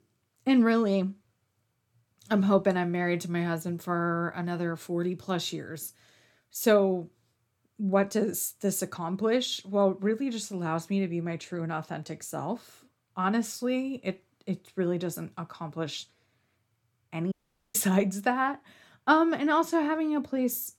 and really i'm hoping i'm married to my husband for another 40 plus years so, what does this accomplish? Well, it really just allows me to be my true and authentic self. Honestly, it it really doesn't accomplish anything besides that. Um, and also having a place